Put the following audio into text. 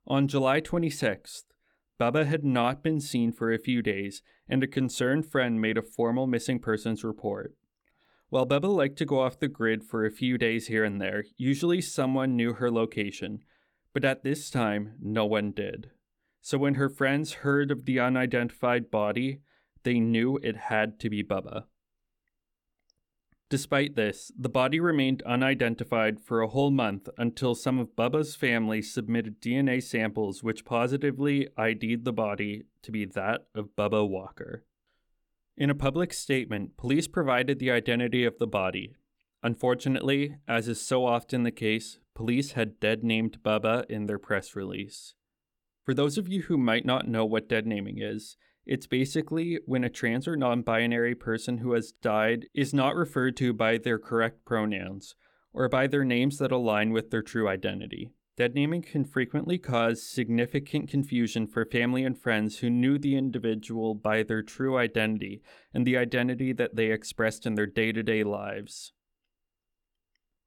On July 26th, Bubba had not been seen for a few days, and a concerned friend made a formal missing persons report. While Bubba liked to go off the grid for a few days here and there, usually someone knew her location, but at this time, no one did. So when her friends heard of the unidentified body, they knew it had to be Bubba. Despite this, the body remained unidentified for a whole month until some of Bubba’s family submitted DNA samples which positively ID'd the body to be that of Bubba Walker. In a public statement, police provided the identity of the body. Unfortunately, as is so often the case, police had deadnamed Bubba in their press release. For those of you who might not know what dead naming is, it's basically when a trans or non binary person who has died is not referred to by their correct pronouns or by their names that align with their true identity. Dead naming can frequently cause significant confusion for family and friends who knew the individual by their true identity and the identity that they expressed in their day to day lives.